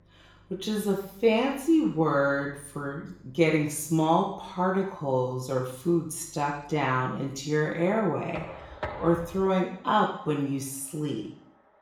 which is a fancy word for getting small particles or food stuck down into your airway or throwing up when you sleep